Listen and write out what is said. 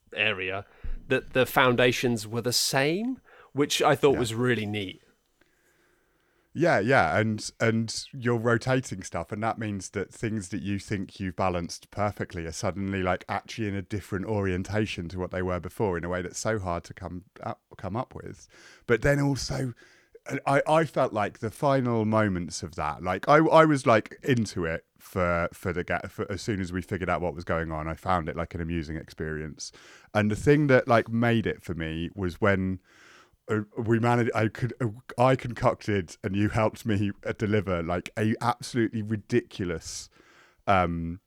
area that the foundations were the same which i thought yeah. was really neat yeah yeah and and you're rotating stuff and that means that things that you think you've balanced perfectly are suddenly like actually in a different orientation to what they were before in a way that's so hard to come up, come up with but then also i i felt like the final moments of that like i i was like into it for, for the get for as soon as we figured out what was going on, I found it like an amusing experience, and the thing that like made it for me was when we managed. I could I concocted and you helped me deliver like a absolutely ridiculous um